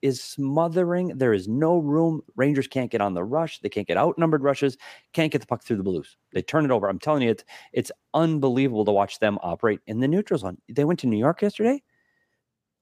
is smothering. There is no room. Rangers can't get on the rush. They can't get outnumbered rushes, can't get the puck through the blues. They turn it over. I'm telling you, it's, it's unbelievable to watch them operate in the neutral zone. They went to New York yesterday.